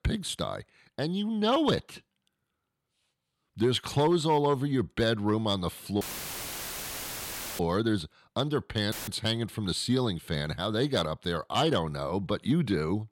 pigsty, and you know it. There's clothes all over your bedroom on the floor, there's underpants hanging from the ceiling fan. How they got up there, I don't know, but you do.